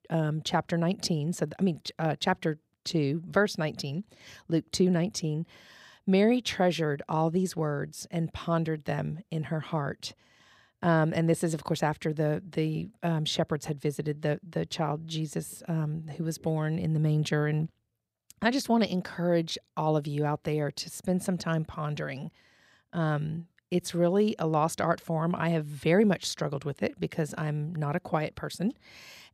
chapter 19 so th- i mean ch- uh, chapter Two, verse 19, Luke 2 19, Mary treasured all these words and pondered them in her heart. Um, and this is, of course, after the the um, shepherds had visited the, the child Jesus um, who was born in the manger. And I just want to encourage all of you out there to spend some time pondering. Um, it's really a lost art form. I have very much struggled with it because I'm not a quiet person.